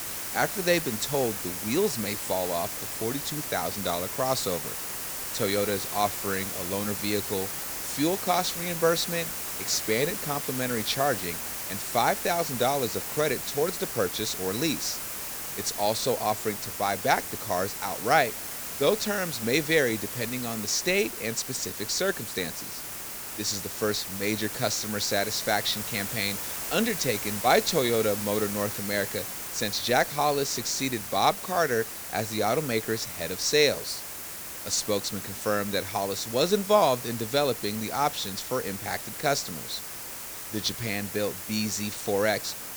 after they've been told the wheels may fall off the $42,000 crossover. Toyota is offering a loaner vehicle fuel cost reimbursement, expanded complimentary charging, and $5,000 of credit towards the purchase or lease. It's also offering to buy back the cars outright, though terms may vary depending on the state and specific circumstances. This is the first major customer satisfaction campaign undertaken by Toyota Motor North America since Jack Hollis succeeded Bob Carter as the automaker's head of sales. A spokesman confirmed that Hollis was involved in developing the options for impacted customers. The Japan built BZ4X